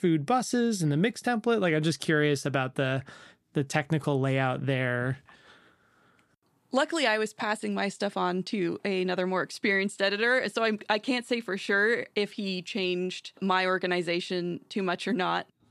buses in the mix template? Like, I'm just curious about the the technical layout there. Luckily, I was passing my stuff on to another more experienced editor, so I'm I can't say for sure if he changed my organization too much or not.